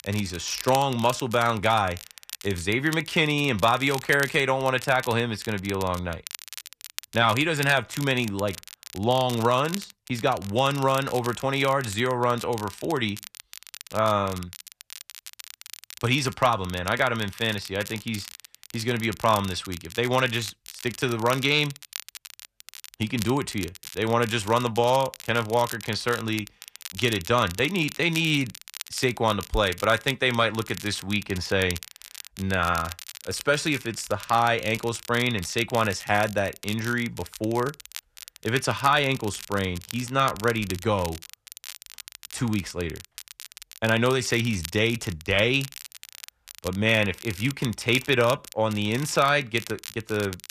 and he's a strong, muscle bound guy. If Xavier McKinney and Bobby O'Karake don't want to tackle him, it's going to be a long night. Now, he doesn't have too many like long runs. He's got one run over 20 yards, zero runs over 40. Um, but he's a problem, man. I got him in fantasy. I think he's he's going to be a problem this week. If they want to just stick to the run game, he can do it to you. If they want to just run the ball, Kenneth Walker can certainly get it done. They need they need Saquon to play, but I think they might look at this week and say, Nah, especially if it's the high ankle sprain and Saquon has had that injury before. If it's a high ankle sprain, he's not ready to go two weeks later. And I know they say he's day to day, but man, if, if you can tape it up on the inside, get the get the